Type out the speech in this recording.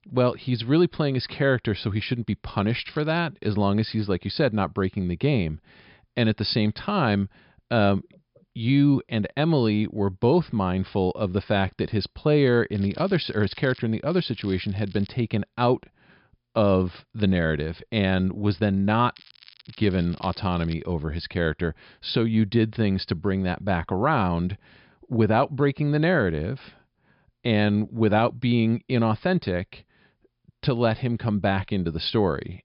well, he's really playing his character, so he shouldn't be punished for that as long as he's, like you said, not breaking the game. And at the same time, um, you and Emily were both mindful of the fact that his player in the other or his character in the other situation had been taken out of the narrative and was then not given autonomy over his character. So you did things to bring that back around without breaking the narrative and without being inauthentic. To let him come back into the story,